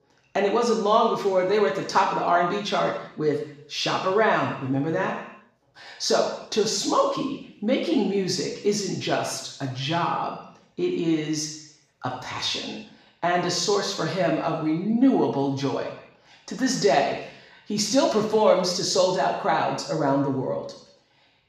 and it wasn't long before they were at the top of the r&b chart with shop around remember that so to smokey making music isn't just a job it is a passion and a source for him of renewable joy. To this day, he still performs to sold out crowds around the world.